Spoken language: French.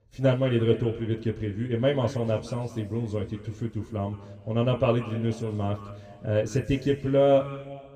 Finalement, il est de retour plus vite que prévu. Et même en son absence, les Bruins ont été tout feu, tout flamme. On en a parlé de Linus Hulmark. Euh, cette équipe-là